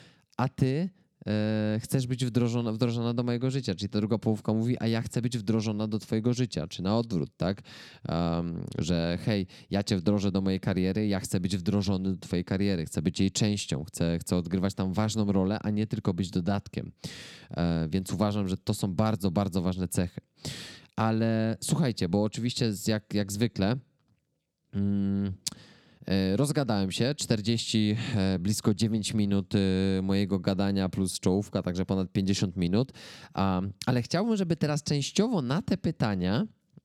a ty e, chcesz być wdrożona, wdrożona do mojego życia. Czyli ta druga połówka mówi, a ja chcę być wdrożona do twojego życia. Czy na odwrót, tak? E, że, hej, ja cię wdrożę do mojej kariery, ja chcę być wdrożony do twojej kariery, chcę być jej częścią, chcę, chcę odgrywać tam ważną rolę, a nie tylko być dodatkiem. E, więc uważam, że to są bardzo, bardzo ważne cechy. Ale słuchajcie, bo oczywiście, jak, jak zwykle. Mm, Rozgadałem się. 40, blisko 9 minut mojego gadania plus czołówka, także ponad 50 minut. Ale chciałbym, żeby teraz częściowo na te pytania,